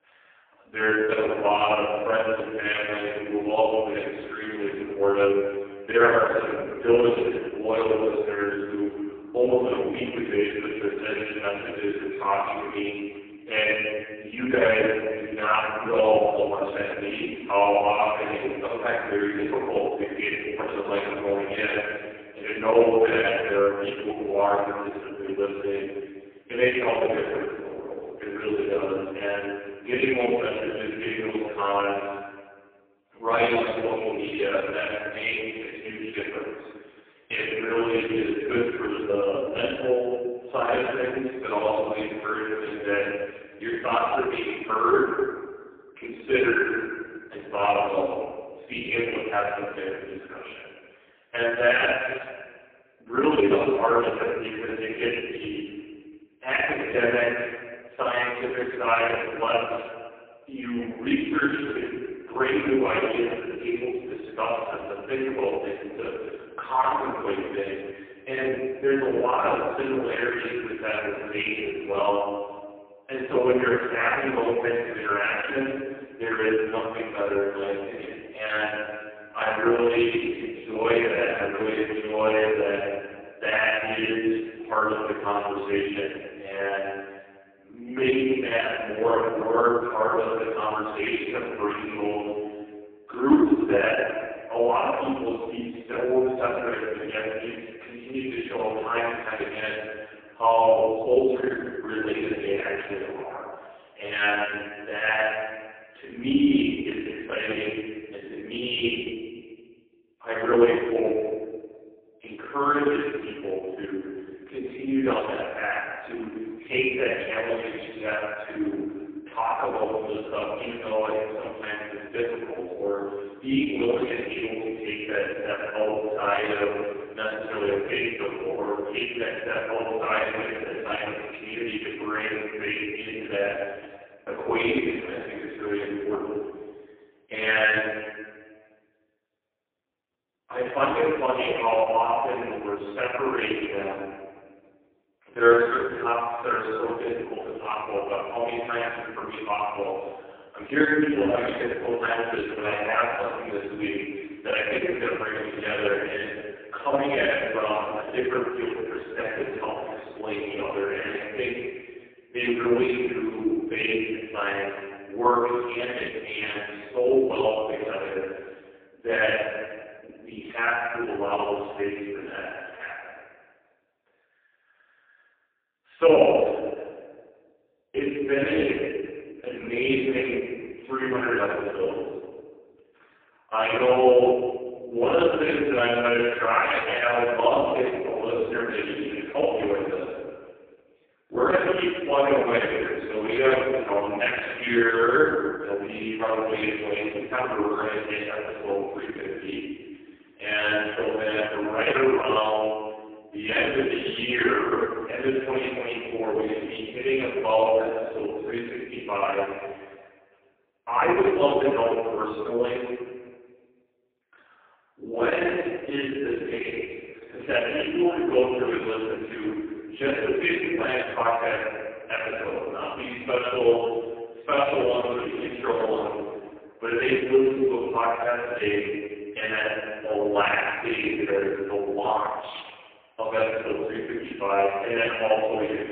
There's been a lot of friends and family who have also been extremely supportive. There are some diligent, loyal listeners who almost on a weekly basis are sending me messages or talking to me. And you guys do not know how much that means, how often it's sometimes very difficult to get in front of the microphone again and to know that there are people who are consistently listening. It makes all the difference in the world. It really does. And getting those messages, getting those comments, writing on social media, that makes a huge difference. It really is good for the mental side of things, but also the encouragement that. Your thoughts are being heard, considered, and thought about to be able to have some type of discussion. And that's really the heart of it because you get the academic, scientific side of let's you research to bring new ideas to the table to discuss them, to think about things, to contemplate things. And there's a lot of similarities with that with faith as well. And so, when you're having those types of interactions, there is nothing better, in my opinion. And I really enjoy that. I really enjoy that that is part of the conversation and making that more and more part of the conversation of bringing those groups that a lot of people see so separate, but yet we've continued to show time and time again how closely related they actually are and that to me is exciting and to me i really hope encourages people to continue down that path to take that challenging step to Talk about some of this stuff, even though it sometimes is difficult, or being willing and able to take that step outside of necessarily a faith circle, or taking that step outside of just that scientific community to bring faith into that equation, I think is really important. And I find it funny how often when we're separating them, there are certain topics that are so difficult to talk about, but how many times you've heard me talk about, I'm hearing people having a difficult time with this, but I have something this week that I think is going to bring them together. And it's coming at it from a different field's perspective helps explain the other. And I think they really do faith and science work hand in hand so well together that we have to allow the space for that to happen. So, it's been a, an amazing 300 episodes. I know one of the things that I'm going to try, and I would love if a listener maybe even helped me with this. We're going to keep plugging away here. So, we have, you know, next year, it'll be probably in late September, we're going to hit episode 350. And so, then right around. The end of the year, end of 2024, we should be hitting about episode 365. I would love to know personally when is the day that people could go through and listen to just the faith and science podcast episodes, not these special special ones or the intro ones, but if they could listen to a podcast a day and that the last day there is the launch. Of episode 355 and then also we could